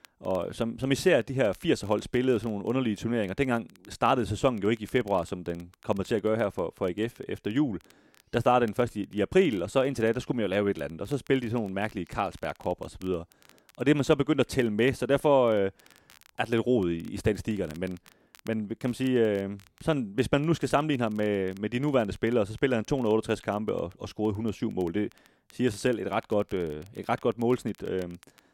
og som, som især de her 80-hold spillede sådan nogle underlige turneringer. Dengang startede sæsonen jo ikke i februar, som den kommer til at gøre her for, for AGF efter jul. Der startede den først i, i, april, og så indtil da, der skulle man jo lave et eller andet. Og så spillede de sådan nogle mærkelige carlsberg kopper og så videre. Og det er man så begyndt at tælle med, så derfor øh, er det lidt rod i, i statistikkerne. Men, men kan man sige, øh, sådan, hvis man nu skal sammenligne ham med, med de nuværende spillere, så spillede han 268 kampe og, og scorede 107 mål. Det siger sig selv et ret godt, øh, godt målsnit.